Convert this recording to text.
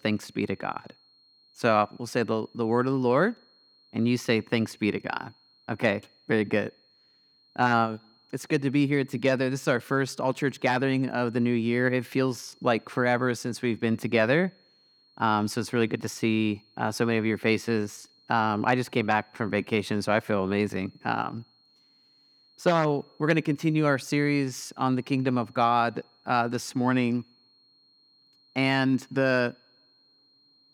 Thanks be to God. So we'll say the, the word of the Lord, and you say, Thanks be to God. Okay, very good. Uh, it's good to be here together. This is our first all church gathering of the new year. It feels like forever since we've been together. Um, so it's really good to see uh, so many of your faces. Um, I just came back from vacation, so I feel amazing. Um, so we're going to continue our series on the kingdom of god uh, this morning and the